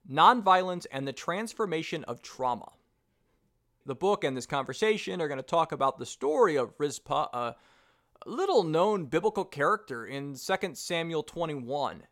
Nonviolence and the Transformation of Trauma. The book and this conversation are going to talk about the story of Rizpah, a little-known biblical character in 2 Samuel 21,